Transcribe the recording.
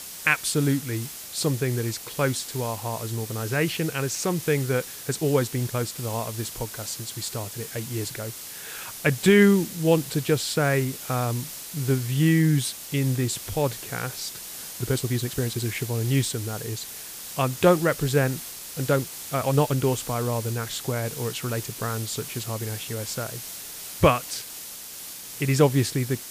absolutely something that is close to our heart as an organization and is something that has always been close to the heart of this podcast since we started it eight years ago i do want to just say um, the views in this podcast the personal views and experiences of Siobhan and newsom that is um, don't represent and don't uh, are not endorsed by rather nash squared or its related brands such as harvey nash usa but it is obviously the,